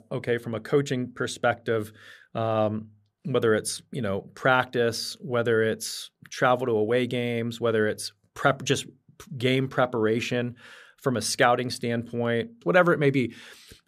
okay, from a coaching perspective, um, whether it's you know practice, whether it's travel to away games, whether it's prep just game preparation from a scouting standpoint, whatever it may be,